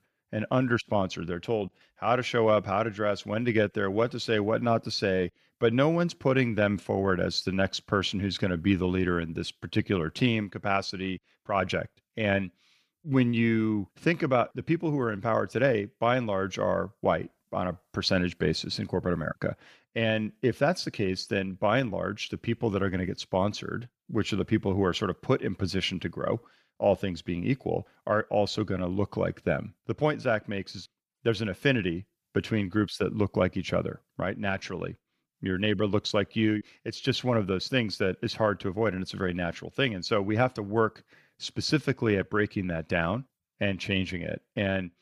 and under sponsored. They're told how to show up, how to dress, when to get there, what to say, what not to say, but no one's putting them forward as the next person who's gonna be the leader in this particular team capacity project. And when you think about the people who are in power today, by and large, are white. On a percentage basis in corporate America. And if that's the case, then by and large, the people that are going to get sponsored, which are the people who are sort of put in position to grow, all things being equal, are also going to look like them. The point Zach makes is there's an affinity between groups that look like each other, right? Naturally, your neighbor looks like you. It's just one of those things that is hard to avoid and it's a very natural thing. And so we have to work specifically at breaking that down and changing it. And